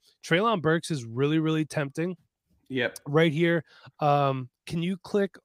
treylon burks is really really tempting yep right here um can you click